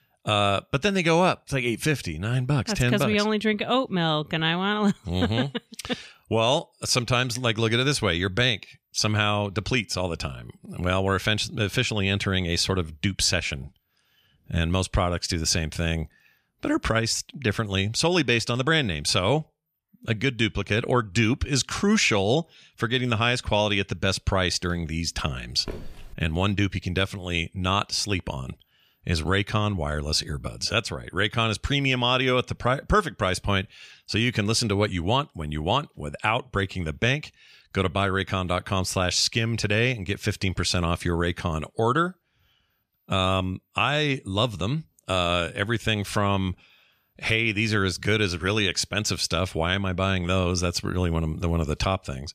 but then they go up it's like 850 9 bucks 10 because we only drink oat milk and i want to. mm-hmm. well sometimes like look at it this way your bank somehow depletes all the time well we're officially entering a sort of dupe session and most products do the same thing but are priced differently solely based on the brand name so a good duplicate or dupe is crucial for getting the highest quality at the best price during these times. And one dupe you can definitely not sleep on is Raycon wireless earbuds. That's right. Raycon is premium audio at the pri- perfect price point, so you can listen to what you want when you want without breaking the bank. Go to slash skim today and get 15% off your Raycon order. Um, I love them. Uh, everything from. Hey, these are as good as really expensive stuff. Why am I buying those? That's really one of the one of the top things.